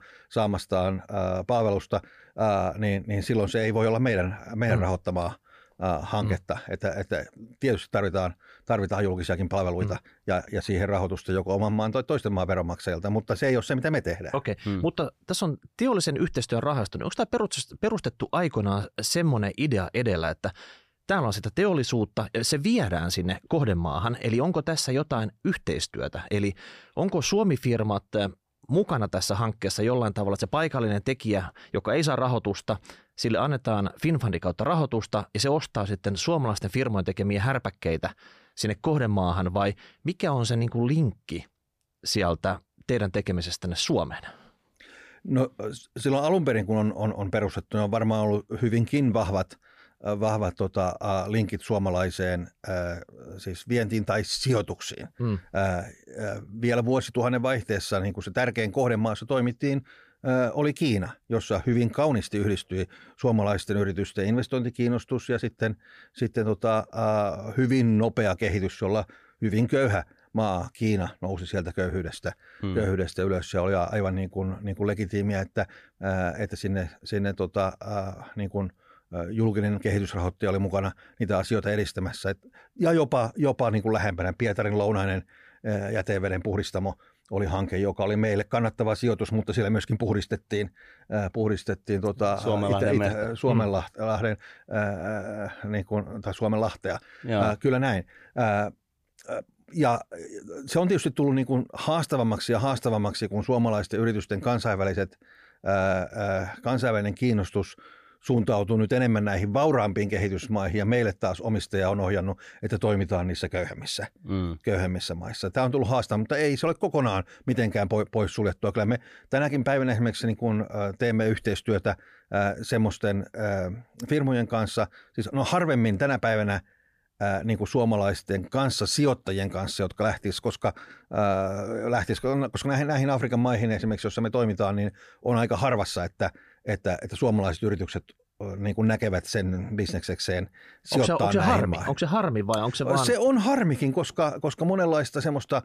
saamastaan palvelusta, niin, niin, silloin se ei voi olla meidän, meidän rahoittamaa hanketta, hmm. että, että tietysti tarvitaan, tarvitaan julkisiakin palveluita hmm. ja, ja siihen rahoitusta joko oman maan tai toisten maan veronmaksajilta, mutta se ei ole se, mitä me tehdään. Okay. Hmm. Mutta tässä on teollisen yhteistyön rahasto, niin onko tämä perustettu aikanaan semmoinen idea edellä, että täällä on sitä teollisuutta, se viedään sinne kohdemaahan, eli onko tässä jotain yhteistyötä, eli onko suomi mukana tässä hankkeessa jollain tavalla, että se paikallinen tekijä, joka ei saa rahoitusta, sille annetaan FinFandi kautta rahoitusta, ja se ostaa sitten suomalaisten firmojen tekemiä härpäkkeitä sinne kohdemaahan, vai mikä on se linkki sieltä teidän tekemisestänne Suomeen? No silloin alunperin, kun on, on, on perustettu, ne on varmaan ollut hyvinkin vahvat, vahvat tota, linkit suomalaiseen siis vientiin tai sijoituksiin. Mm. Vielä vuosituhannen vaihteessa niin kuin se tärkein kohden toimittiin oli Kiina, jossa hyvin kauniisti yhdistyi suomalaisten yritysten investointikiinnostus ja sitten, sitten tota, hyvin nopea kehitys, jolla hyvin köyhä maa Kiina nousi sieltä köyhyydestä, mm. köyhyydestä ylös ja oli aivan niin, kuin, niin kuin legitiimiä, että, että sinne, sinne tota, niin kuin, julkinen kehitysrahoittaja oli mukana niitä asioita edistämässä. Et, ja jopa, jopa niin kuin lähempänä Pietarin lounainen jäteveden puhdistamo oli hanke, joka oli meille kannattava sijoitus, mutta siellä myöskin puhdistettiin, puhdistettiin tuota, Suomen, Lähden itte, itte, Lähden. Suomen Lahden, äh, niin kuin, tai Suomenlahtea. Äh, kyllä näin. Äh, ja se on tietysti tullut niin kuin haastavammaksi ja haastavammaksi, kun suomalaisten yritysten kansainväliset, äh, kansainvälinen kiinnostus suuntautuu nyt enemmän näihin vauraampiin kehitysmaihin ja meille taas omistaja on ohjannut, että toimitaan niissä köyhemmissä, mm. maissa. Tämä on tullut haastaa, mutta ei se ole kokonaan mitenkään pois suljettua. Kyllä me tänäkin päivänä esimerkiksi kun teemme yhteistyötä semmoisten firmojen kanssa, siis no harvemmin tänä päivänä suomalaisten kanssa, sijoittajien kanssa, jotka lähtisivät, koska, koska näihin, Afrikan maihin esimerkiksi, jossa me toimitaan, niin on aika harvassa, että, että, että suomalaiset yritykset niin kuin näkevät sen bisneksekseen. On sijoittaa se, onko se harmaa? Onko se harmi vai onko se vain? Se on harmikin, koska, koska monenlaista semmoista